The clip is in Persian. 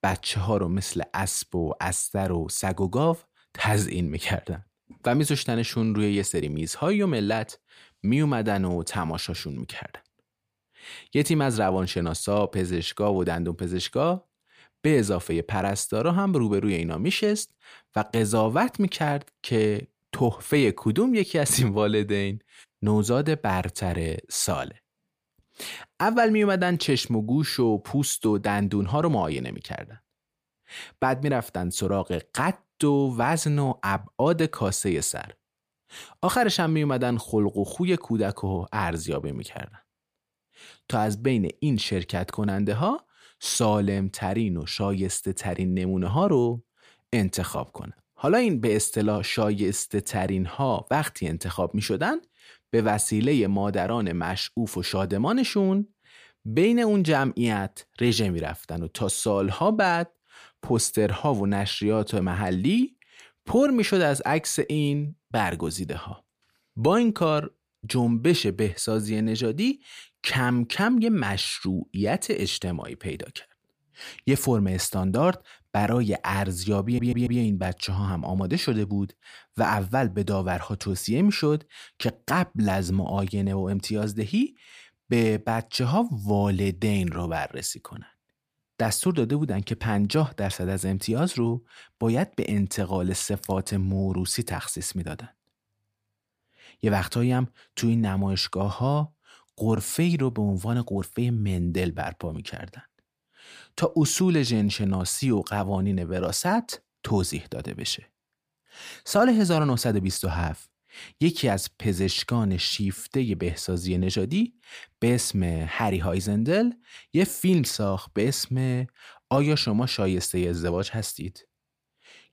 بچه ها رو مثل اسب و استر و سگ و گاو تزئین می‌کردند. و میزوشتنشون روی یه سری میزهایی و ملت میومدن و تماشاشون میکردن یه تیم از روانشناسا، پزشکا و دندون پزشکا، به اضافه پرستارا هم روبروی اینا میشست و قضاوت میکرد که تحفه کدوم یکی از این والدین نوزاد برتر ساله اول میومدن چشم و گوش و پوست و دندونها رو معاینه میکردن بعد میرفتن سراغ قط و وزن و ابعاد کاسه سر. آخرش هم می اومدن خلق و خوی کودک و ارزیابی میکردن. تا از بین این شرکت کننده ها سالم ترین و شایسته ترین نمونه ها رو انتخاب کنن. حالا این به اصطلاح شایسته ها وقتی انتخاب می شدن به وسیله مادران مشعوف و شادمانشون بین اون جمعیت رژه می رفتن و تا سالها بعد پسترها و نشریات و محلی پر میشد از عکس این برگزیده ها با این کار جنبش بهسازی نژادی کم کم یه مشروعیت اجتماعی پیدا کرد یه فرم استاندارد برای ارزیابی این بچه ها هم آماده شده بود و اول به داورها توصیه می شد که قبل از معاینه و امتیازدهی به بچه ها والدین رو بررسی کنند دستور داده بودند که 50 درصد از امتیاز رو باید به انتقال صفات موروسی تخصیص میدادند. یه وقتایی هم تو این نمایشگاه‌ها قرفه ای رو به عنوان قرفه مندل برپا میکردند تا اصول ژنشناسی و قوانین وراثت توضیح داده بشه. سال 1927 یکی از پزشکان شیفته بهسازی نژادی به اسم هری هایزندل یه فیلم ساخت به اسم آیا شما شایسته ازدواج هستید